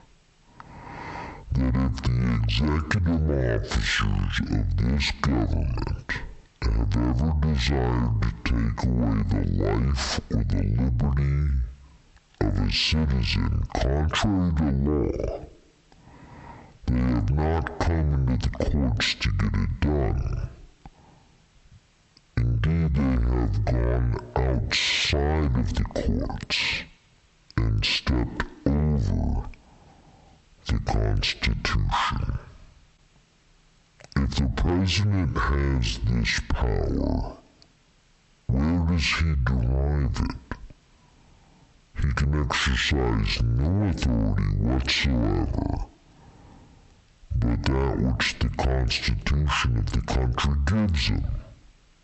that if the executive officers of this government have ever desired to take away the life or the liberty of a citizen, contrary to law, they have not come into the courts to get it done. Indeed, they have gone outside of the courts and stepped over. The Constitution. If the President has this power, where does he derive it? He can exercise no authority whatsoever but that which the Constitution of the country gives him.